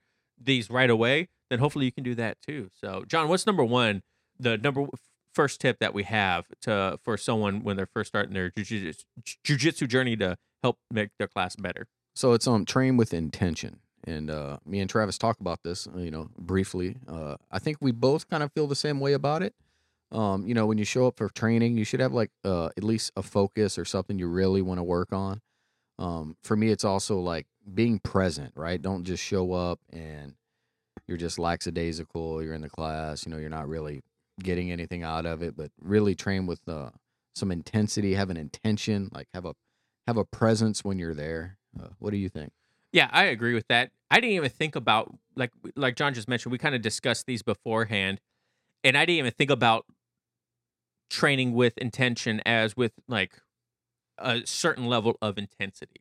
these right away then hopefully you can do that too so john what's number 1 the number first tip that we have to for someone when they're first starting their jiu jitsu journey to help make their class better so it's um train with intention and, uh, me and Travis talk about this, you know, briefly, uh, I think we both kind of feel the same way about it. Um, you know, when you show up for training, you should have like, uh, at least a focus or something you really want to work on. Um, for me, it's also like being present, right? Don't just show up and you're just lackadaisical. You're in the class, you know, you're not really getting anything out of it, but really train with, uh, some intensity, have an intention, like have a, have a presence when you're there. Uh, what do you think? Yeah, I agree with that. I didn't even think about like like John just mentioned. We kind of discussed these beforehand, and I didn't even think about training with intention as with like a certain level of intensity,